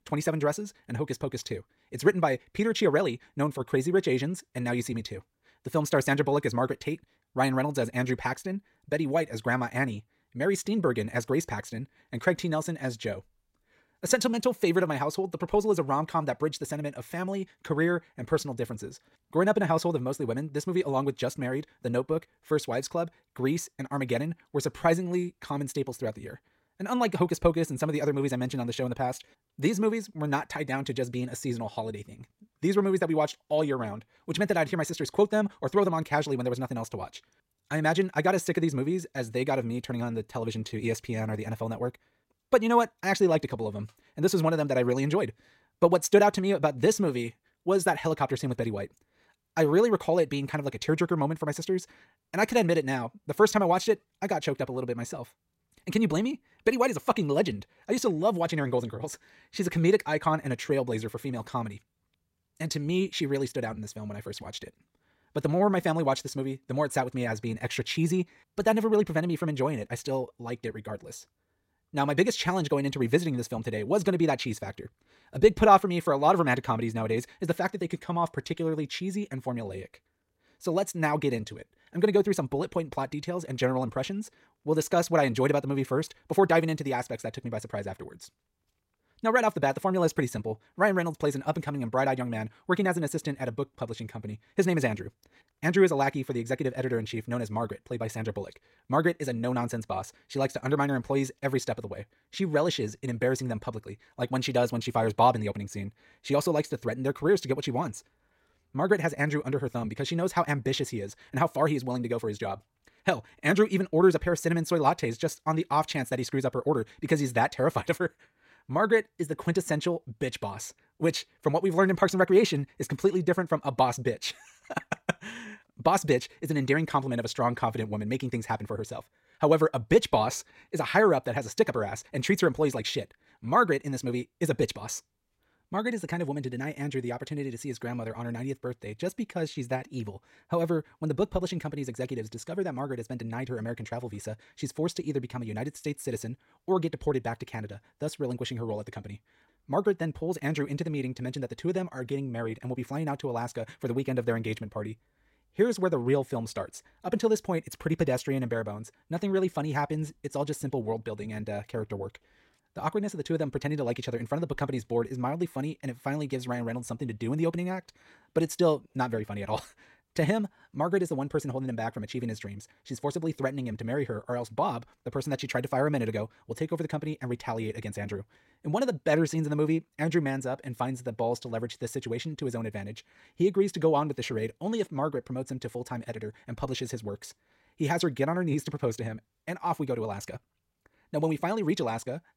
Twenty Seven Dresses, and Hocus Pocus Two. It's written by Peter Chiarelli, known for Crazy Rich Asians and Now You See Me Two. The film stars Sandra Bullock as Margaret Tate, Ryan Reynolds as Andrew Paxton, Betty White as Grandma Annie mary steenburgen as grace paxton and craig t nelson as joe a sentimental favorite of my household the proposal is a rom-com that bridged the sentiment of family career and personal differences. growing up in a household of mostly women this movie along with just married the notebook first wives club grease and armageddon were surprisingly common staples throughout the year and unlike hocus pocus and some of the other movies i mentioned on the show in the past. These movies were not tied down to just being a seasonal holiday thing. These were movies that we watched all year round, which meant that I'd hear my sisters quote them or throw them on casually when there was nothing else to watch. I imagine I got as sick of these movies as they got of me turning on the television to ESPN or the NFL network. But you know what? I actually liked a couple of them. And this was one of them that I really enjoyed. But what stood out to me about this movie. Was that helicopter scene with Betty White? I really recall it being kind of like a tearjerker moment for my sisters, and I could admit it now. The first time I watched it, I got choked up a little bit myself. And can you blame me? Betty White is a fucking legend. I used to love watching her in Golden Girls. She's a comedic icon and a trailblazer for female comedy. And to me, she really stood out in this film when I first watched it. But the more my family watched this movie, the more it sat with me as being extra cheesy. But that never really prevented me from enjoying it. I still liked it regardless. Now, my biggest challenge going into revisiting this film today was going to be that cheese factor. A big put off for me for a lot of romantic comedies nowadays is the fact that they could come off particularly cheesy and formulaic. So let's now get into it. I'm going to go through some bullet point plot details and general impressions. We'll discuss what I enjoyed about the movie first before diving into the aspects that took me by surprise afterwards. Now, right off the bat, the formula is pretty simple. Ryan Reynolds plays an up and coming and bright eyed young man working as an assistant at a book publishing company. His name is Andrew. Andrew is a lackey for the executive editor in chief known as Margaret, played by Sandra Bullock. Margaret is a no nonsense boss, she likes to undermine her employees every step of the way. She relishes in embarrassing them publicly, like when she does when she fires Bob in the opening scene. She also likes to threaten their careers to get what she wants. Margaret has Andrew under her thumb because she knows how ambitious he is and how far he is willing to go for his job. Hell, Andrew even orders a pair of cinnamon soy lattes just on the off chance that he screws up her order because he's that terrified of her. Margaret is the quintessential bitch boss, which from what we've learned in parks and recreation is completely different from a boss bitch boss bitch is an endearing compliment of a strong confident woman making things happen for herself however a bitch boss is a higher up that has a stick up her ass and treats her employees like shit margaret in this movie is a bitch boss margaret is the kind of woman to deny andrew the opportunity to see his grandmother on her 90th birthday just because she's that evil However, when the book publishing company's executives discover that Margaret has been denied her American travel visa, she's forced to either become a United States citizen or get deported back to Canada, thus, relinquishing her role at the company. Margaret then pulls Andrew into the meeting to mention that the two of them are getting married and will be flying out to Alaska for the weekend of their engagement party. Here's where the real film starts. Up until this point, it's pretty pedestrian and bare bones. Nothing really funny happens, it's all just simple world building and uh, character work. The awkwardness of the two of them pretending to like each other in front of the book company's board is mildly funny and it finally gives Ryan Reynolds something to do in the opening act, but it's still not very funny at all. to him, Margaret is the one person holding him back from achieving his dreams. She's forcibly threatening him to marry her or else Bob, the person that she tried to fire a minute ago will take over the company and retaliate against Andrew. In one of the better scenes in the movie, Andrew mans up and finds the balls to leverage this situation to his own advantage. He agrees to go on with the charade only if Margaret promotes him to full time editor and publishes his works. He has her get on her knees to propose to him, and off we go to Alaska. Now, when we finally reach Alaska,